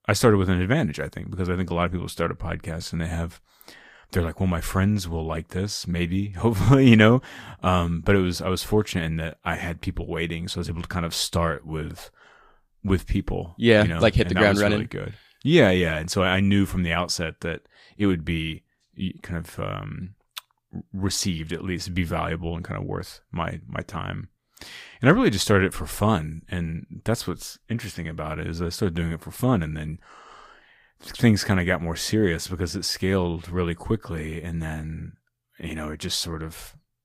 I started with an advantage, I think, because I think a lot of people start a podcast and they have, they're like, "Well, my friends will like this, maybe, hopefully, you know." Um, but it was I was fortunate in that I had people waiting, so I was able to kind of start with, with people. Yeah, you know? like hit the and ground that was running. Really good. Yeah, yeah, and so I knew from the outset that it would be kind of. um received at least be valuable and kind of worth my my time. And I really just started it for fun. And that's what's interesting about it is I started doing it for fun and then things kinda of got more serious because it scaled really quickly and then, you know, it just sort of